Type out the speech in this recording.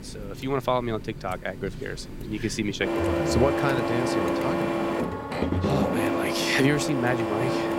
So if you want to follow me on TikTok at Griff Garrison, and you can see me shake my butt. So what kind of dancing are we talking about? Oh man, like have you ever seen Magic Mike?